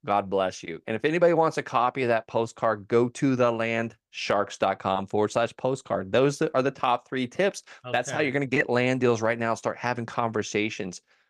God bless you. And if anybody wants a copy of that postcard, go to the landsharks.com forward slash postcard. Those are the top three tips. Okay. That's how you're gonna get land deals right now. Start having conversations.